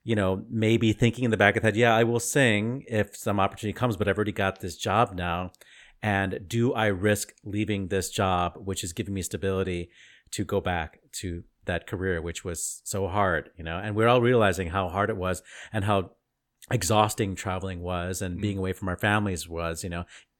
You know, maybe thinking in the back of the head, yeah, I will sing if some opportunity comes, but I've already got this job now. And do I risk leaving this job, which is giving me stability to go back to that career, which was so hard, you know? And we're all realizing how hard it was and how exhausting traveling was and being away from our families was, you know?